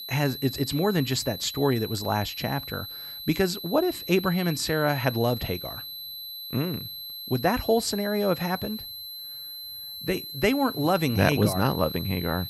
has it's more than just that story that was last chapter because what if abraham and sarah had loved hagar mm. would that whole scenario have happened they they weren't loving that Hagar. That was not loving Hagar.